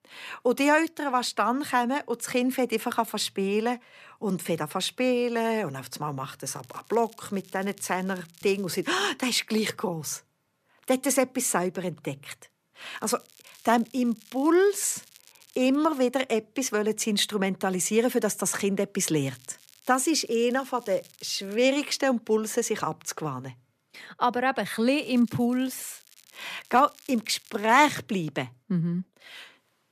Und die Ältere, was dann kommen, und das Kind einfach spielen, und fängt und und macht es einen Block mit diesen zäner 10er- und sagt, oh, der ist gleich gross. Der hat das etwas selber entdeckt. Also diesen Impuls, immer wieder etwas zu instrumentalisieren, damit das Kind etwas lernt. Das ist einer der schwierigsten Impulsen, sich abzuwahnen. Aber eben, ein Impuls. Geh genau im Gespräch bleiben. Mhm.